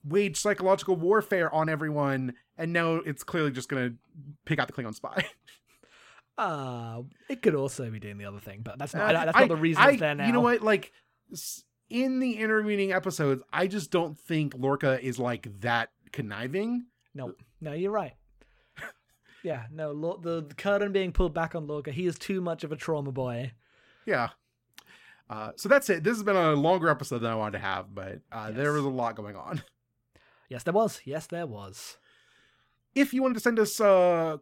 wage psychological warfare on everyone and now it's clearly just going to pick out the Klingon spy." uh it could also be doing the other thing but that's not uh, I, that's not the reason I, it's there now. you know what like in the intervening episodes i just don't think lorca is like that conniving no no you're right yeah no the curtain being pulled back on lorca he is too much of a trauma boy yeah uh so that's it this has been a longer episode than i wanted to have but uh yes. there was a lot going on yes there was yes there was if you wanted to send us uh,